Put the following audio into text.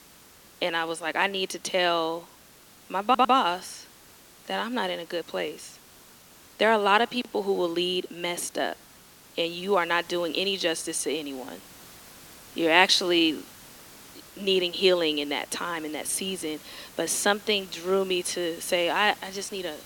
and I was like, I need to tell my boss that I'm not in a good place. There are a lot of people who will lead messed up, and you are not doing any justice to anyone. You're actually needing healing in that time in that season but something drew me to say I, I just need a,